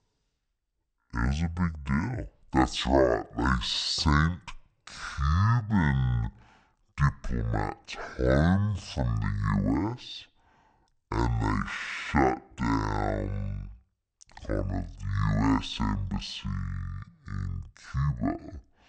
it was a big deal. That's right. They sent Cuban diplomats home from the US. And they shut down kind of the US embassy in Cuba.